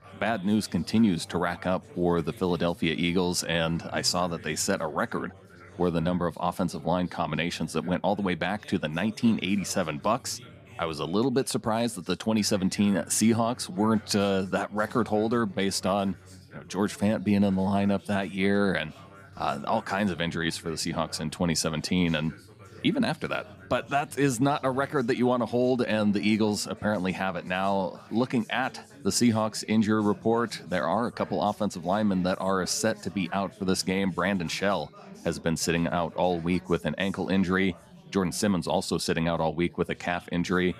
bad news continues to rack up for the Philadelphia Eagles and i saw that they set a record for the number of offensive line combinations that went all the way back to the 1987 bucks i was a little bit surprised that the 2017 Seahawks weren't uh, that record holder based on you know George Fant being in the lineup that year and uh, all kinds of injuries for the Seahawks in 2017 and even after that but that is not a record that you want to hold and the eagles apparently have it now looking at the seahawks injury report there are a couple offensive linemen that are set to be out for this game brandon shell has been sitting out all week with an ankle injury jordan simmons also sitting out all week with a calf injury